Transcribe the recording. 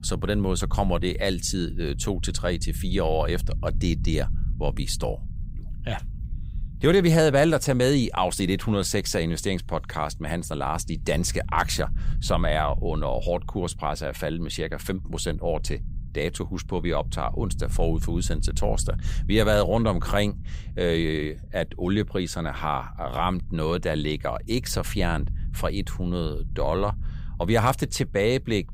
Så på den måde, så kommer det altid 2-3-4 år efter, og det er der, hvor vi står. Nu. Ja, det var det, vi havde valgt at tage med i afsnit 106 af Investeringspodcast med Hans og Lars. De danske aktier, som er under hårdt kurspres, er faldet med cirka 15% over til dato. Husk på, at vi optager onsdag forud for udsendelse torsdag. Vi har været rundt omkring, øh, at oliepriserne har ramt noget, der ligger ikke så fjernt fra 100 dollar. Og vi har haft et tilbageblik